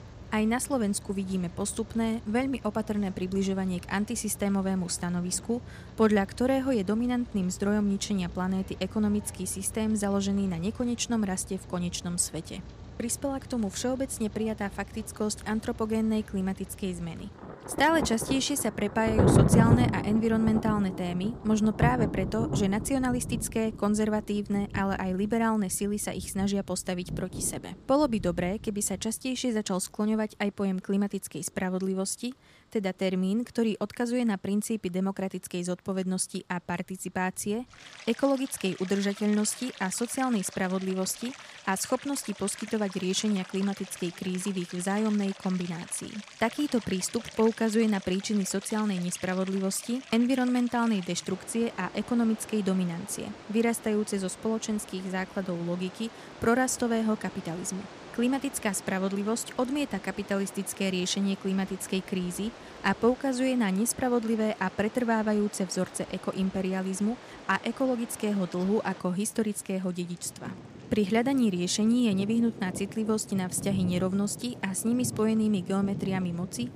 Aj na Slovensku vidíme postupné, veľmi opatrné približovanie k antisystémovému stanovisku, podľa ktorého je dominantným zdrojom ničenia planéty ekonomický systém založený na nekonečnom raste v konečnom svete. Prispela k tomu všeobecne prijatá faktickosť antropogénnej klimatickej zmeny. Stále častejšie sa prepájajú sociálne a environmentálne témy, možno práve preto, že nacionalistické, konzervatívne, ale aj liberálne sily sa ich snažia postaviť proti sebe. Polo by dobré, keby sa častejšie začal skloňovať aj pojem klimatickej spravodlivosti, teda termín, ktorý odkazuje na princípy demokratickej zodpovednosti a participácie, ekologickej udržateľnosti a sociálnej spravodlivosti a schopnosti poskytovať riešenia klimatickej krízy v ich vzájomnej kombinácii. Takýto prístup pou ukazuje na príčiny sociálnej nespravodlivosti, environmentálnej deštrukcie a ekonomickej dominancie, vyrastajúce zo spoločenských základov logiky prorastového kapitalizmu. Klimatická spravodlivosť odmieta kapitalistické riešenie klimatickej krízy a poukazuje na nespravodlivé a pretrvávajúce vzorce ekoimperializmu a ekologického dlhu ako historického dedičstva. Pri hľadaní riešení je nevyhnutná citlivosť na vzťahy nerovnosti a s nimi spojenými geometriami moci